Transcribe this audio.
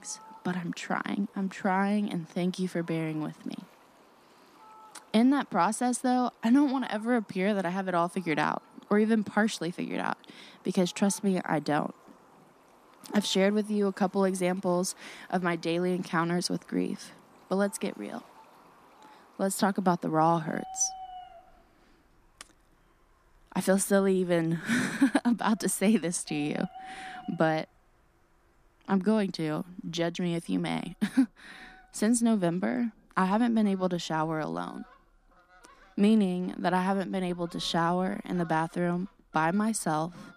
but I'm trying. I'm trying, and thank you for bearing with me. In that process, though, I don't want to ever appear that I have it all figured out, or even partially figured out, because trust me, I don't. I've shared with you a couple examples of my daily encounters with grief, but let's get real. Let's talk about the raw hurts. I feel silly even about to say this to you, but I'm going to. Judge me if you may. Since November, I haven't been able to shower alone, meaning that I haven't been able to shower in the bathroom by myself